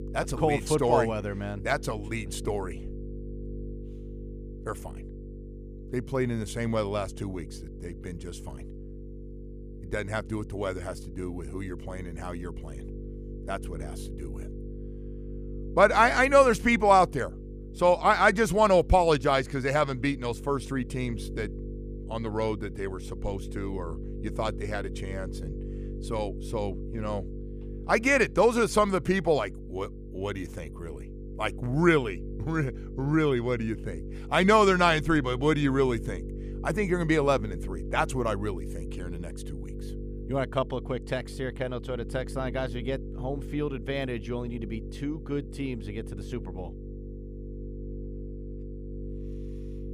that's, that's a cold lead football story. weather, man. That's a lead story. They're fine. They played in the same weather the last two weeks. That they've been just fine. It doesn't have to do with the weather. It Has to do with who you're playing and how you're playing. That's what it has to do with. But I, I know there's people out there. So I, I just want to apologize because they haven't beaten those first three teams that on the road that they were supposed to, or you thought they had a chance. And so, so you know, I get it. Those are some of the people like, what? What do you think, really? Like, really, really? What do you think? I know they're nine and three, but what do you really think? I think you're going to be eleven and three. That's what I really think here in the next two weeks. You want a couple of quick texts here, Kendall? To text line, guys. If you get home field advantage. You only need to beat two good teams to get to the Super Bowl.